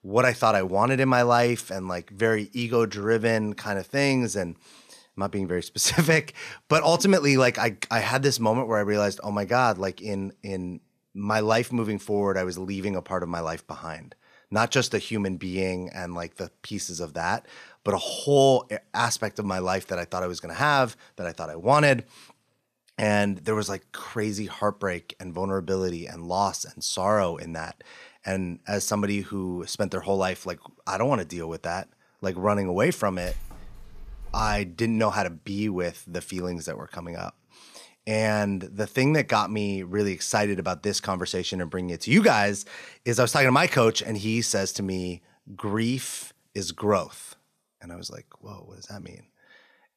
what i thought i wanted in my life and like very ego driven kind of things and I'm not being very specific but ultimately like I, I had this moment where i realized oh my god like in in my life moving forward i was leaving a part of my life behind not just a human being and like the pieces of that but a whole aspect of my life that i thought i was going to have that i thought i wanted and there was like crazy heartbreak and vulnerability and loss and sorrow in that and as somebody who spent their whole life like I don't want to deal with that like running away from it I didn't know how to be with the feelings that were coming up and the thing that got me really excited about this conversation and bringing it to you guys is I was talking to my coach and he says to me grief is growth and I was like whoa what does that mean